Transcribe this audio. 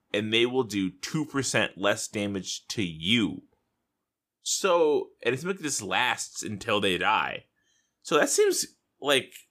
and they will do 2% less damage to you. So, and it's like this lasts until they die. So, that seems like,